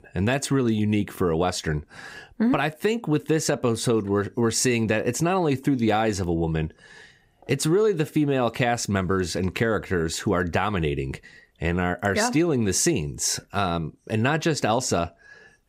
and that's really unique for a Western. Mm-hmm. But I think with this episode, we're, we're seeing that it's not only through the eyes of a woman. It's really the female cast members and characters who are dominating and are, are yeah. stealing the scenes. Um, and not just Elsa.